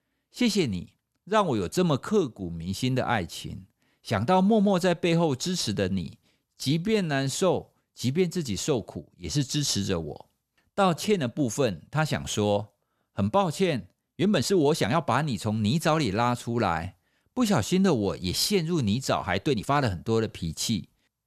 谢谢你让我有这么刻骨铭心的爱情。想到默默在背后支持的你，即便难受，即便自己受苦，也是支持着我。”道歉的部分，他想说：“很抱歉。”原本是我想要把你从泥沼里拉出来，不小心的我也陷入泥沼，还对你发了很多的脾气